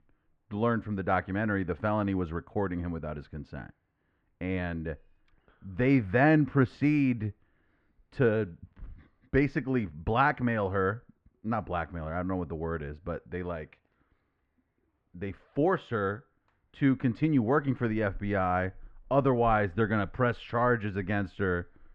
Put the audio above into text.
learned from the documentary, the felony was recording him without his consent. And they then proceed to... Basically, blackmail her, not blackmail her, I don't know what the word is, but they like, they force her to continue working for the FBI. Otherwise, they're going to press charges against her